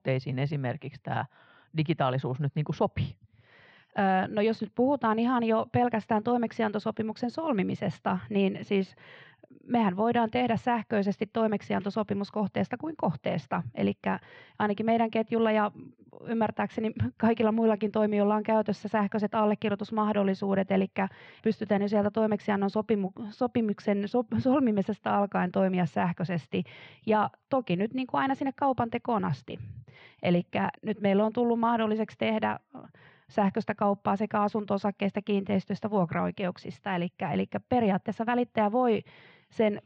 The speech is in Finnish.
esimerkiksi tämä digitaalisuus nyt niin kuin sopii? Öö, no jos nyt puhutaan ihan jo pelkästään toimeksiantosopimuksen solmimisesta, niin siis – Mehän voidaan tehdä sähköisesti sopimuskohteesta kuin kohteesta, eli ainakin meidän ketjulla ja ymmärtääkseni kaikilla muillakin toimijoilla on käytössä sähköiset allekirjoitusmahdollisuudet, eli pystytään jo sieltä toimeksiannon sopimu- sopimuksen so- solmimisesta alkaen toimia sähköisesti, ja toki nyt niin kuin aina sinne kaupan tekonasti, asti. Eli nyt meillä on tullut mahdolliseksi tehdä sähköistä kauppaa sekä asunto-osakkeista, kiinteistöistä, vuokraoikeuksista, eli elikkä, elikkä periaatteessa välittäjä voi sen